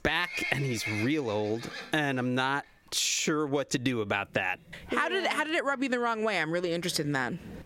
back and he's real old, and I'm not sure what to do about that. How did how did it rub you the wrong way? I'm really interested in that.